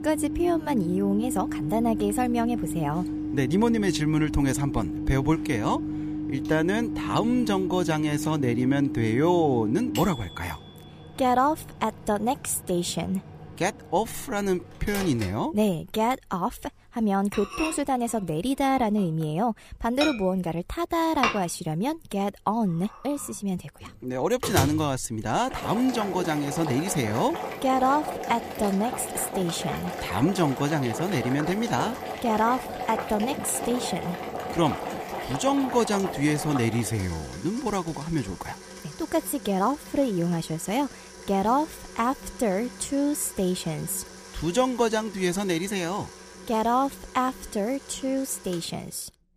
가지 표현만 이용해서 간단하게 설명해 보세요. 네, 리모님의 질문을 통해서 한번 배워볼게요. 일단은 다음 정거장에서 내리면 돼요는 뭐라고 할까요? Get off at the next station. Get off라는 표현이네요. 네, get off하면 교통수단에서 내리다라는 의미예요. 반대로 무언가를 타다라고 하시려면 get on을 쓰시면 되고요. 네, 어렵진 않은 것 같습니다. 다음 정거장에서 내리세요. Get off at the next station. 다음 정거장에서 내리면 됩니다. Get off at the next station. 그럼. 두 정거장 뒤에서 내리세요. 는 뭐라고 하면 좋을까요? 네, 똑같이 get off를 이용하셔서요. get off after two stations. 두 정거장 뒤에서 내리세요. get off after two stations.